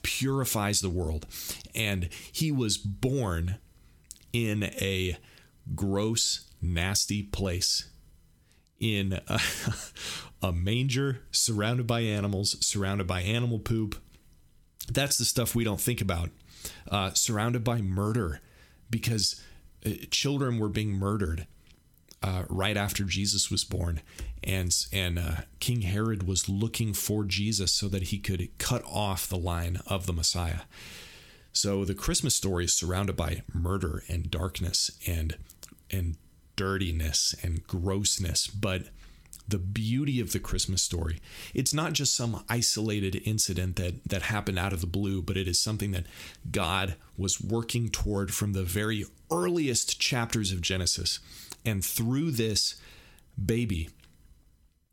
purifies the world. And he was born in a gross, nasty place, in a, a manger surrounded by animals, surrounded by animal poop. That's the stuff we don't think about. Uh, surrounded by murder because children were being murdered. Uh, right after Jesus was born and, and uh, King Herod was looking for Jesus so that he could cut off the line of the Messiah. So the Christmas story is surrounded by murder and darkness and and dirtiness and grossness, but the beauty of the Christmas story. It's not just some isolated incident that that happened out of the blue, but it is something that God was working toward from the very earliest chapters of Genesis and through this baby